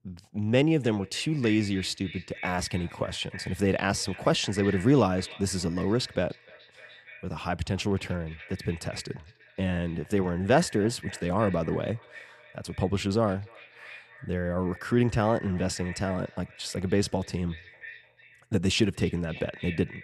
many of them were too lazy or stupid to ask any questions and if they had asked some questions they would have realized this is a low risk bet with a high potential return that's been tested and if they were investors which they are by the way that's what publishers are they are recruiting talent and investing in talent like just like a baseball team that they should have taken that bet and they didn't